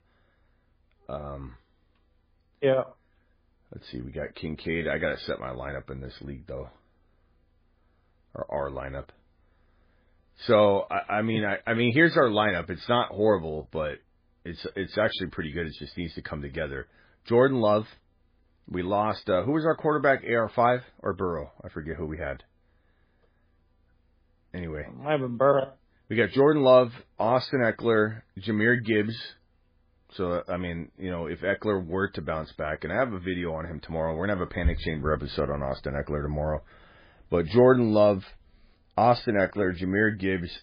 Um, yeah. Let's see. We got Kincaid. I gotta set my lineup in this league, though. Or Our lineup. So I, I mean, I, I mean, here's our lineup. It's not horrible, but it's it's actually pretty good. It just needs to come together. Jordan Love. We lost. Uh, who was our quarterback? AR five or Burrow? I forget who we had. Anyway, I have Burrow. We got Jordan Love, Austin Eckler, Jameer Gibbs. So I mean, you know, if Eckler were to bounce back, and I have a video on him tomorrow, we're gonna have a panic chamber episode on Austin Eckler tomorrow. But Jordan Love, Austin Eckler, Jameer Gibbs,